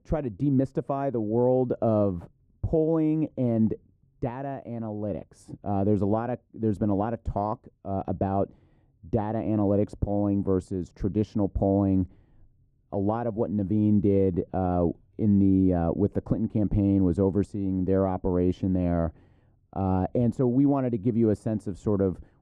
try to demystify the world of polling and data analytics. Uh, there's a lot of there's been a lot of talk uh, about data analytics polling versus traditional polling. A lot of what Naveen did uh, in the uh, with the Clinton campaign was overseeing their operation there. Uh, and so we wanted to give you a sense of sort of